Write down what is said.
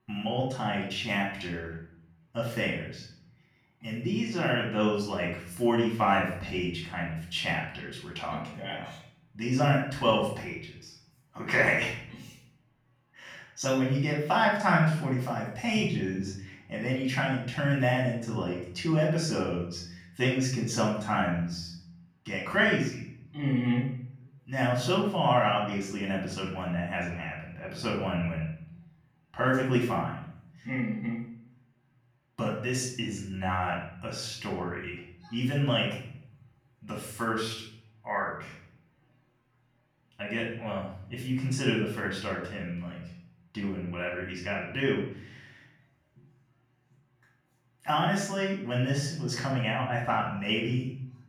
multi-chapter affairs. And these are those like 45-page kind of chapters we're talking oh, about. These aren't twelve pages. Okay. So when you get 5 times 45 pages and then you try and turn that into like two episodes, things can sometimes get crazy. Mhm. Now so far obviously in episode 1 that hasn't happened. Episode 1 went perfectly fine. Mm-hmm. But this is not a story. Even like the first arc. I get well, if you consider the first arc him like Doing whatever he's got to do. Honestly, when this was coming out, I thought maybe